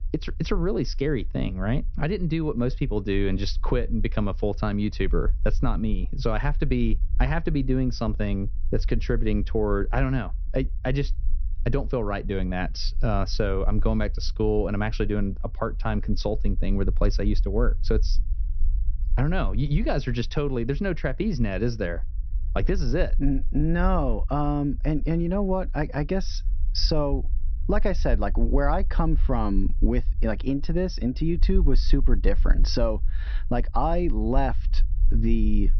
it's, it's a really scary thing right i didn't do what most people do and just quit and become a full-time youtuber that's not me so i have to be i have to be doing something that's contributing toward i don't know i, I just i don't feel right doing that uh, so i'm going back to school and i'm actually doing a part-time consulting thing with the place i used to work so it's i don't know you, you guys are just totally there's no trapeze net is there like this is it N- no um and and you know what i, I guess so like i said like where i come from with like into this into youtube was super different so like i left the